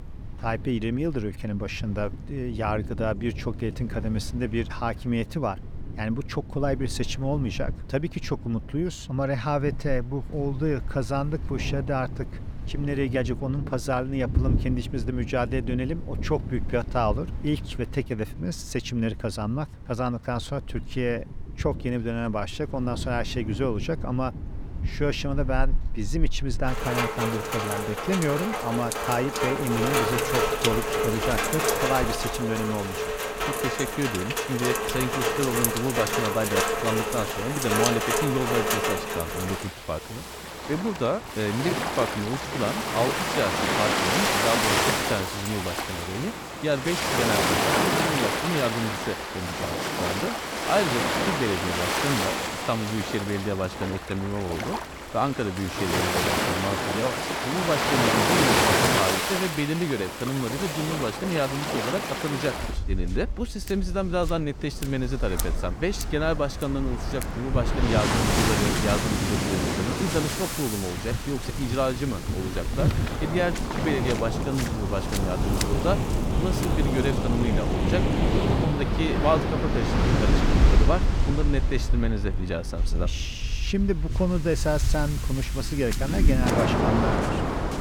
Taype 20 yıldır ülkenin başında yargıda birçok devletin kademesinde bir hakimiyeti var. Yani bu çok kolay bir seçim olmayacak. Tabii ki çok umutluyuz ama rehavete bu oldu, kazandık bu şeride artık kimlere nereye gelecek onun pazarlığını yapalım, kendi içimizde mücadeleye dönelim. O çok büyük bir hata olur. İlk ve tek hedefimiz seçimleri kazanmak. Kazandıktan sonra Türkiye çok yeni bir döneme başlayacak. Ondan sonra her şey güzel olacak ama şu aşamada ben bizim içimizden kaynaklanan bir problem beklemiyorum ama Tayyip ve Emin'in bize çok zorluk çıkaracaktır. Kolay bir seçim dönemi olmayacak. Çok teşekkür ediyorum. Şimdi Sayın Kılıçdaroğlu'nun Cumhurbaşkanı adaylığı açıklandıktan sonra bir de muhalefetin yol haritası açıklandı Millet İttifakı'nın. Ve burada e, Millet İttifakı'nı oluşturan 6 siyasi partinin daha doğrusu bir tanesi Cumhurbaşkanı adayı, diğer 5 genel başkanın Cumhurbaşkanı yardımcısı olacağı açıklandı. Ayrıca iki belediye başkanı da İstanbul Büyükşehir Belediye Başkanı Ekrem İmamoğlu ve Ankara Büyükşehir Belediye Başkanı Mansur Yavaş, Cumhurbaşkanı'nın uygun gördüğü tarihte ve belirli görev tanımlarıyla Cumhurbaşkanı yardımcısı olarak atanacaktır denildi. Bu sistemi sizden biraz daha netleştirmenizi talep etsem. 5 genel başkanlığından oluşacak Cumhurbaşkanı yardımcıları, yardımcılığı pozisyonu, bir danışma kurulu mu olacak yoksa icracı mı olacaklar? Ve diğer iki belediye başkanının Cumhurbaşkanı yardımcılığı da nasıl bir görev tanımıyla olacak? Bu konudaki bazı kafa karışıklıkları var. Bunları netleştirmenizle rica etsem Şimdi bu konuda esasen konuşması gerekenler genel başkanlardır.